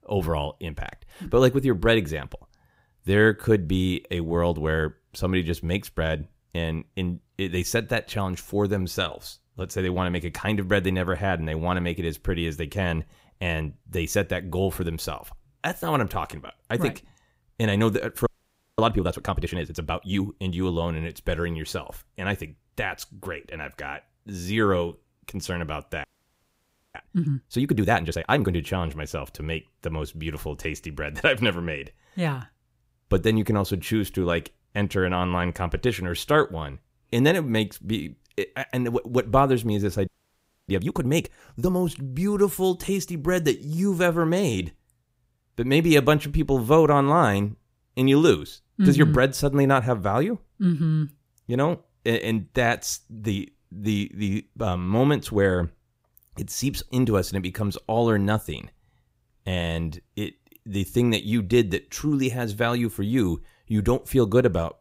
overall impact. But like with your bread example, there could be a world where somebody just makes bread, and in, they set that challenge for themselves. Let's say they want to make a kind of bread they never had, and they want to make it as pretty as they can, and they set that goal for themselves. That's not what I'm talking about. I right. think, and I know that for a lot of people, that's what competition is. It's about you and you alone, and it's bettering yourself. And I think that's great. And I've got zero concern about that. Mm-hmm. So you could do that and just say, I'm going to challenge myself to make the most beautiful, tasty bread that I've never made. Yeah. But then you can also choose to like enter an online competition or start one. And then it makes me, and what bothers me is this idea of you could make the most beautiful, tasty bread that you've ever made but maybe a bunch of people vote online and you lose mm-hmm. does your bread suddenly not have value mm-hmm. you know and that's the the the uh, moments where it seeps into us and it becomes all or nothing and it the thing that you did that truly has value for you you don't feel good about